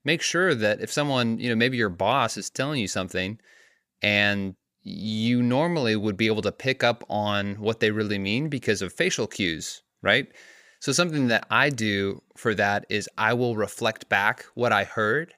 Make sure that if someone, you know, maybe your boss is telling you something and you normally would be able to pick up on what they really mean because of facial cues, right? So, something that I do for that is I will reflect back what I heard